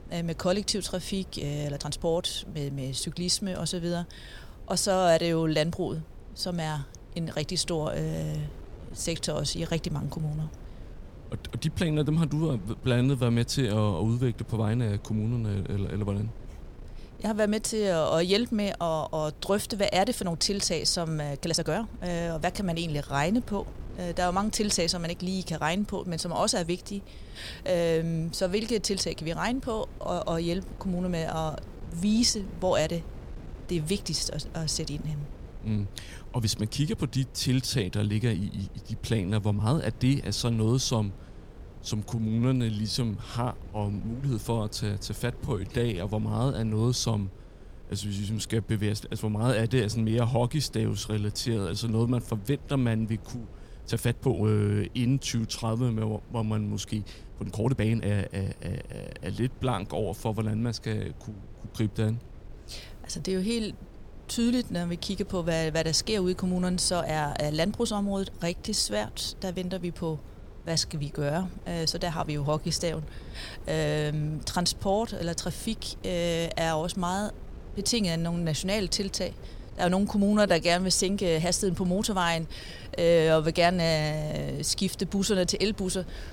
med kollektivtrafik, eller transport med, med cyklisme osv.? Og så er det jo landbruget, som er en rigtig stor sektor også i rigtig mange kommuner. Og de planer, dem har du blandt andet været med til at udvikle på vegne af kommunerne, eller, eller hvordan? Jeg har været med til at hjælpe med at, at drøfte, hvad er det for nogle tiltag, som kan lade sig gøre, og hvad kan man egentlig regne på? Der er jo mange tiltag, som man ikke lige kan regne på, men som også er vigtige. Så hvilke tiltag kan vi regne på, og hjælpe kommunerne med at vise, hvor er det, det er vigtigst at sætte ind hen. Mm. Og hvis man kigger på de tiltag, der ligger i, i, i de planer, hvor meget af det er så noget, som, som kommunerne ligesom har om mulighed for at tage, tage fat på i dag, og hvor meget er noget, som altså hvis vi skal bevæge altså, hvor meget af det er det mere hockeystavsrelateret, altså noget, man forventer, man vil kunne tage fat på øh, inden 2030 med hvor, hvor man måske på den korte bane er, er, er, er lidt blank over for, hvordan man skal kunne, kunne gribe det an? Altså det er jo helt. Tydeligt, når vi kigger på, hvad, hvad der sker ude i kommunerne, så er landbrugsområdet rigtig svært. Der venter vi på, hvad skal vi gøre. Så der har vi jo hockeystaven. Transport eller trafik er også meget betinget af nogle nationale tiltag. Der er nogle kommuner, der gerne vil sænke hastigheden på motorvejen og vil gerne skifte busserne til elbusser.